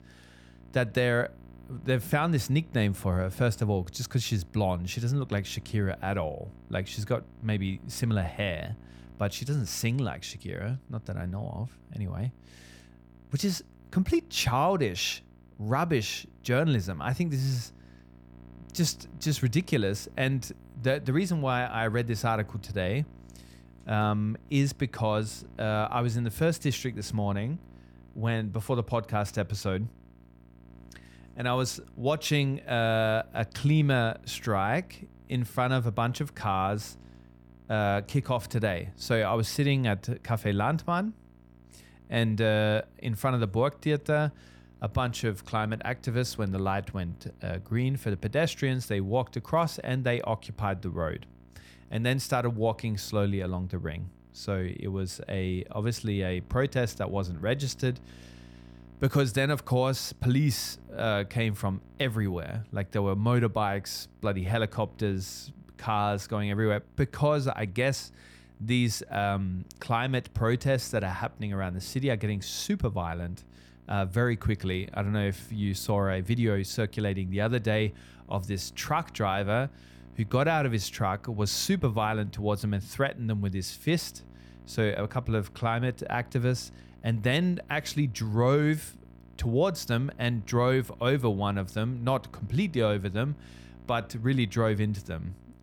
that they're. They've found this nickname for her first of all, just because she's blonde. She doesn't look like Shakira at all. Like she's got maybe similar hair, but she doesn't sing like Shakira, not that I know of anyway, which is complete childish, rubbish journalism. I think this is just just ridiculous. and the, the reason why I read this article today um, is because uh, I was in the first district this morning when before the podcast episode, and I was watching uh, a climate strike in front of a bunch of cars uh, kick off today. So I was sitting at Cafe Landmann, and uh, in front of the Burgtheater, a bunch of climate activists. When the light went uh, green for the pedestrians, they walked across and they occupied the road, and then started walking slowly along the ring. So it was a obviously a protest that wasn't registered because then of course police uh, came from everywhere like there were motorbikes bloody helicopters cars going everywhere because i guess these um, climate protests that are happening around the city are getting super violent uh, very quickly i don't know if you saw a video circulating the other day of this truck driver who got out of his truck was super violent towards him and threatened them with his fist so a couple of climate activists and then actually drove towards them and drove over one of them not completely over them but really drove into them